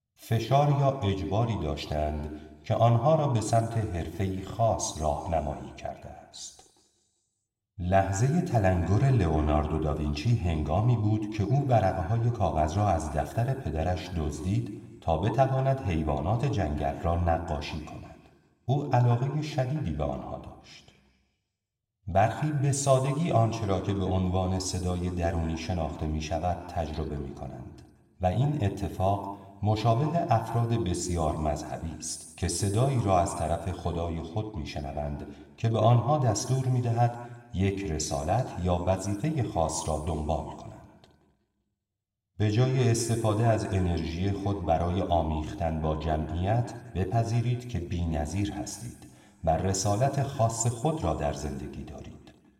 فشار یا اجباری داشتند که آنها را به سمت حرفی خاص راهنمایی کرده است. لحظه تلنگور لئوناردو داوینچی هنگامی بود که او ورقه های کاغذ را از دفتر پدرش دزدید. تا بتواند حیوانات جنگل را نقاشی کند. او علاقه شدیدی به آنها داشت. برخی به سادگی آنچه را که به عنوان صدای درونی شناخته می شود تجربه می کنند و این اتفاق مشابه افراد بسیار مذهبی است که صدایی را از طرف خدای خود میشنوند که به آنها دستور می دهد یک رسالت یا وظیفه خاص را دنبال کنند. به جای استفاده از انرژی خود برای آمیختن با جمعیت بپذیرید که بی هستید و رسالت خاص خود را در زندگی دارید